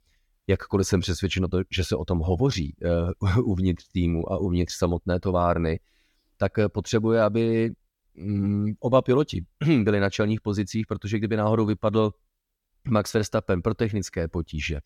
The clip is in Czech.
jakkoliv jsem přesvědčen o to, že se o tom hovoří uvnitř týmu a uvnitř samotné továrny, tak potřebuje, aby oba piloti byli na čelních pozicích, protože kdyby náhodou vypadl Max Verstappen pro technické potíže,